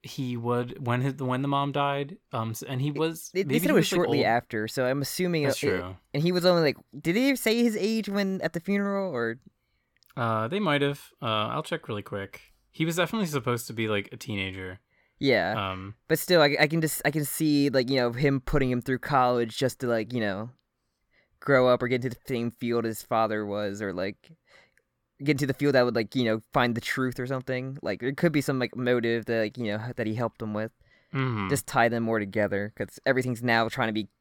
he would when his, when the mom died um, so, and he was it, maybe they said he was it was like shortly old. after so i'm assuming That's it, true. It, and he was only like did they say his age when at the funeral or uh, they might have uh, i'll check really quick he was definitely supposed to be like a teenager yeah um, but still I, I can just i can see like you know him putting him through college just to like you know grow up or get into the same field his father was or like Get into the field that would like you know find the truth or something. Like it could be some like motive that like you know that he helped him with. Mm-hmm. Just tie them more together because everything's now trying to be